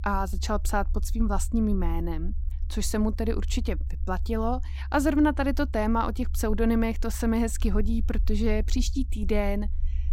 a začal psát pod svým vlastním jménem, což se mu tedy určitě vyplatilo. A zrovna tady to téma o těch pseudonymech, to se mi hezky hodí, protože příští týden